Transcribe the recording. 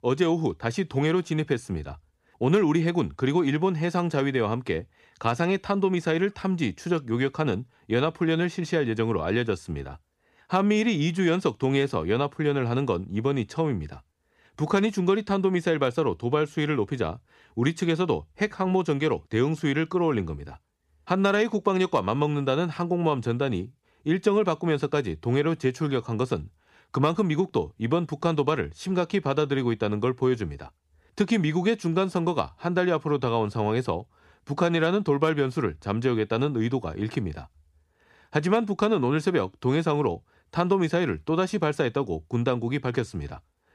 어제 오후 다시 동해로 진입했습니다. 오늘 우리 해군 그리고 일본 해상자위대와 함께 가상의 탄도미사일을 탐지, 추적, 요격하는 연합훈련을 실시할 예정으로 알려졌습니다. 한미일이 2주 연속 동해에서 연합훈련을 하는 건 이번이 처음입니다. 북한이 중거리 탄도미사일 발사로 도발 수위를 높이자 우리 측에서도 핵 항모 전개로 대응 수위를 끌어올린 겁니다. 한나라의 국방력과 맞먹는다는 항공모함 전단이 일정을 바꾸면서까지 동해로 재출격한 것은 그만큼 미국도 이번 북한 도발을 심각히 받아들이고 있다는 걸 보여줍니다. 특히 미국의 중간 선거가 한 달여 앞으로 다가온 상황에서 북한이라는 돌발 변수를 잠재우겠다는 의도가 읽힙니다. 하지만 북한은 오늘 새벽 동해상으로 탄도미사일을 또다시 발사했다고 군당국이 밝혔습니다.